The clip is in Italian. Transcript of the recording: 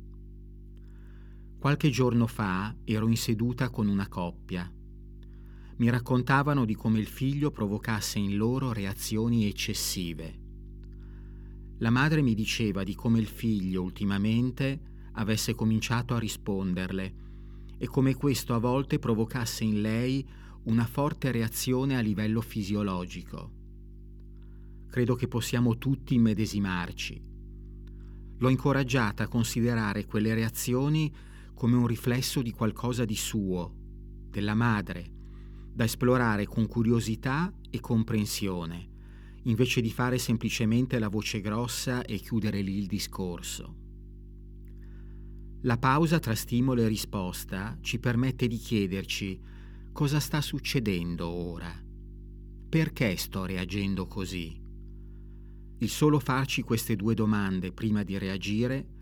Qualche giorno fa ero in seduta con una coppia. Mi raccontavano di come il figlio provocasse in loro reazioni eccessive. La madre mi diceva di come il figlio ultimamente avesse cominciato a risponderle e come questo a volte provocasse in lei una forte reazione a livello fisiologico. Credo che possiamo tutti medesimarci. L'ho incoraggiata a considerare quelle reazioni come un riflesso di qualcosa di suo, della madre, da esplorare con curiosità e comprensione, invece di fare semplicemente la voce grossa e chiudere lì il discorso. La pausa tra stimolo e risposta ci permette di chiederci cosa sta succedendo ora? Perché sto reagendo così? Il solo farci queste due domande prima di reagire